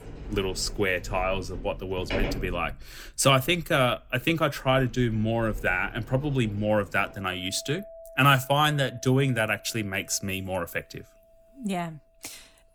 little square tiles of what the world's meant to be like so i think uh, i think i try to do more of that and probably more of that than i used to and i find that doing that actually makes me more effective yeah